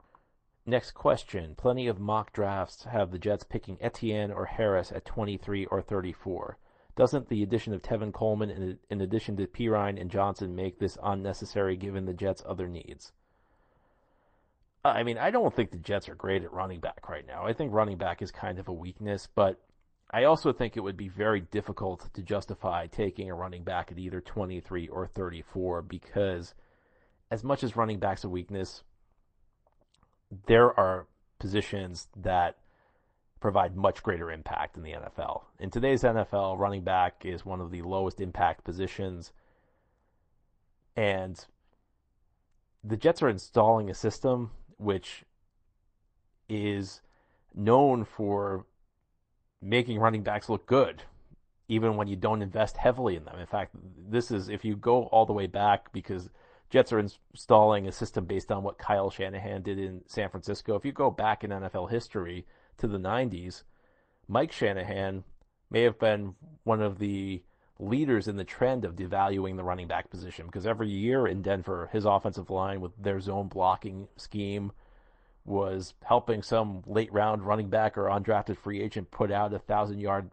Next question. Plenty of mock drafts have the Jets picking Etienne or Harris at 23 or 34. Doesn't the addition of Tevin Coleman in, in addition to Pirine and Johnson make this unnecessary given the Jets' other needs? I mean, I don't think the Jets are great at running back right now. I think running back is kind of a weakness, but I also think it would be very difficult to justify taking a running back at either 23 or 34 because as much as running back's a weakness, there are positions that provide much greater impact in the NFL. In today's NFL, running back is one of the lowest impact positions. And the Jets are installing a system which is known for making running backs look good, even when you don't invest heavily in them. In fact, this is if you go all the way back, because Jets are installing a system based on what Kyle Shanahan did in San Francisco. If you go back in NFL history to the 90s, Mike Shanahan may have been one of the leaders in the trend of devaluing the running back position because every year in Denver his offensive line with their zone blocking scheme was helping some late round running back or undrafted free agent put out a 1000-yard